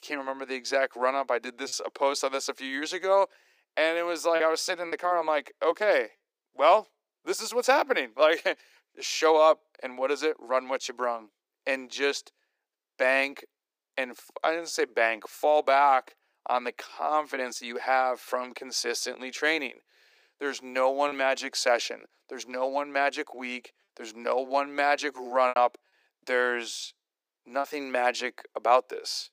can't remember the exact run-up i did this a post on this a few years ago and it was like i was sitting in the car i'm like okay well, this is what's happening. Like, show up, and what is it? Run what you brung, and just bank, and I didn't say bank. Fall back on the confidence that you have from consistently training. There's no one magic session. There's no one magic week. There's no one magic run up. There's nothing magic about this.